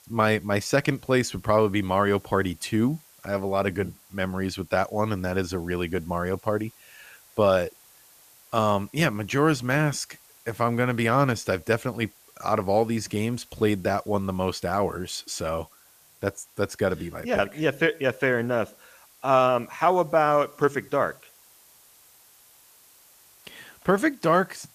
my my second place would probably be Mario Party 2. I have a lot of good memories with that one and that is a really good Mario Party. But um, yeah, Majora's Mask, if I'm going to be honest, I've definitely out of all these games played that one the most hours, so that's that's got to be my Yeah, pick. Yeah, fair, yeah, fair enough. Um, how about Perfect Dark? Perfect Dark's